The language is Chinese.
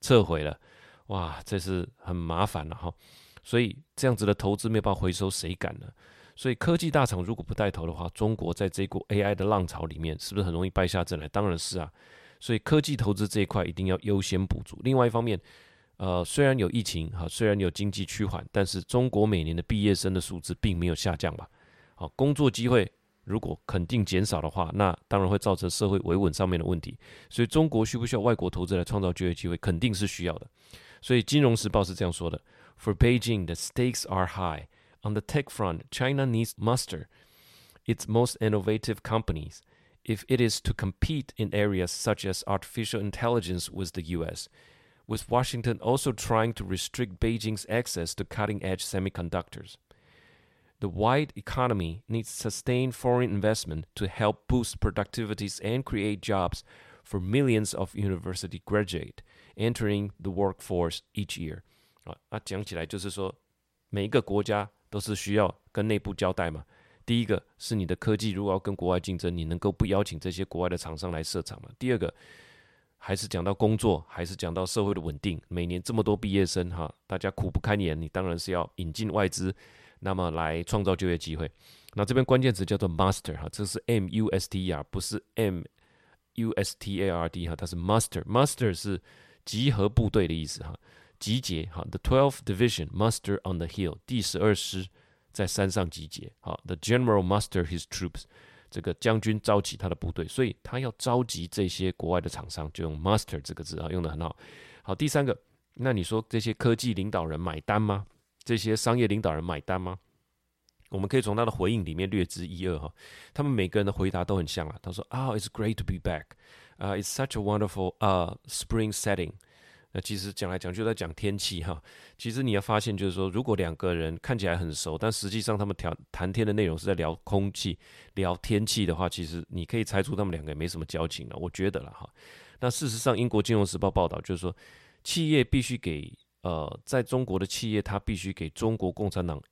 撤回了，哇，这是很麻烦了哈。所以这样子的投资没有办法回收，谁敢呢？所以科技大厂如果不带头的话，中国在这股 AI 的浪潮里面，是不是很容易败下阵来？当然是啊。所以科技投资这一块一定要优先补足。另外一方面，呃，虽然有疫情哈、啊，虽然有经济趋缓，但是中国每年的毕业生的数字并没有下降吧？好，工作机会如果肯定减少的话，那当然会造成社会维稳上面的问题。所以中国需不需要外国投资来创造就业机会？肯定是需要的。所以《金融时报》是这样说的。For Beijing, the stakes are high. On the tech front, China needs muster its most innovative companies if it is to compete in areas such as artificial intelligence with the US, with Washington also trying to restrict Beijing's access to cutting-edge semiconductors. The wide economy needs sustained foreign investment to help boost productivities and create jobs for millions of university graduate entering the workforce each year. 啊、讲起来就是说，每一个国家都是需要跟内部交代嘛。第一个是你的科技，如果要跟国外竞争，你能够不邀请这些国外的厂商来设厂吗？第二个还是讲到工作，还是讲到社会的稳定。每年这么多毕业生哈，大家苦不堪言，你当然是要引进外资，那么来创造就业机会。那这边关键词叫做 master 哈，这是 muster 不是 musterd 哈，它是 master，master 是集合部队的意思哈。集结哈，the twelfth division muster on the hill，第十二师在山上集结。好，the general muster his troops，这个将军召集他的部队，所以他要召集这些国外的厂商，就用 master 这个字啊、哦，用得很好。好，第三个，那你说这些科技领导人买单吗？这些商业领导人买单吗？我们可以从他的回应里面略知一二哈、哦。他们每个人的回答都很像啊。他说 o h i t s great to be back，啊、uh, i t s such a wonderful 呃、uh, spring setting。那其实讲来讲就在讲天气哈，其实你要发现就是说，如果两个人看起来很熟，但实际上他们谈谈天的内容是在聊空气、聊天气的话，其实你可以猜出他们两个也没什么交情了、啊。我觉得了哈。那事实上，《英国金融时报》报道就是说，企业必须给呃，在中国的企业，它必须给中国共产党